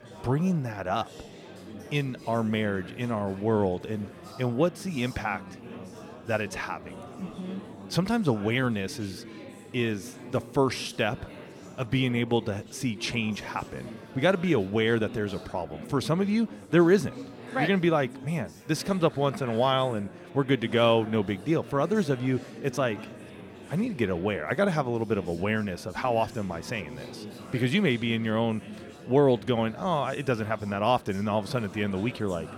bringing that up in our marriage, in our world, and and what's the impact that it's having. Mm-hmm. Sometimes awareness is is the first step of being able to see change happen. We got to be aware that there's a problem. For some of you, there isn't. Right. You're going to be like, "Man, this comes up once in a while, and we're good to go, no big deal." For others of you, it's like, "I need to get aware. I got to have a little bit of awareness of how often am I saying this?" Because you may be in your own world going, "Oh, it doesn't happen that often," and all of a sudden at the end of the week, you're like,